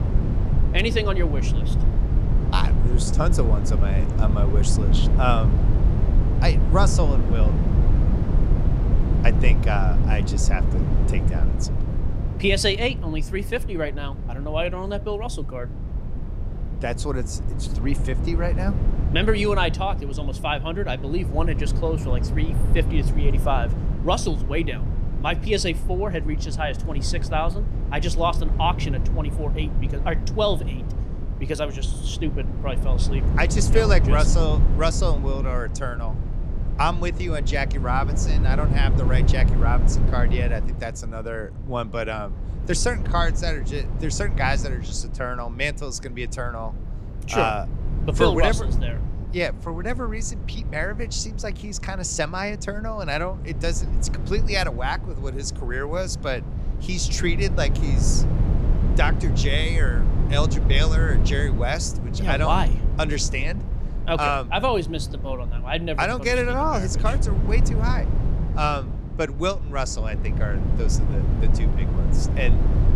Anything on your wish list? I ah, mean, there's tons of ones on my on my wish list. Um, I Russell and Wilt. I think uh, I just have to take down at some point. PSA eight, only three fifty right now. I don't know why I don't own that Bill Russell card. That's what it's. It's three fifty right now. Remember you and I talked it was almost 500. I believe one had just closed for like 350 to 385. Russell's way down. My PSA 4 had reached as high as 26,000. I just lost an auction at 248 because or 128 because I was just stupid and probably fell asleep. Or, I just feel know, like Jesse. Russell Russell and Wild are eternal. I'm with you on Jackie Robinson. I don't have the right Jackie Robinson card yet. I think that's another one, but um, there's certain cards that are just there's certain guys that are just eternal. Mantle is going to be eternal. True. Sure. Uh, Phil Russell's there. Yeah, for whatever reason Pete Maravich seems like he's kind of semi-eternal and I don't it doesn't it's completely out of whack with what his career was, but he's treated like he's Dr. J or Elgin Baylor or Jerry West, which yeah, I don't why? understand. Okay. Um, I've always missed the boat on that. one. I never I don't get it at all. Maravich. His cards are way too high. Um, but Wilt and Russell I think are those are the the two big ones. And